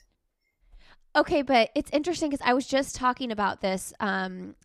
okay but it's interesting because i was just talking about this um,